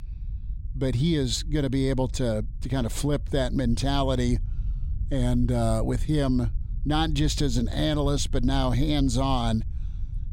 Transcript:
But he is going to be able to, to kind of flip that mentality. And uh, with him, not just as an analyst but now hands on,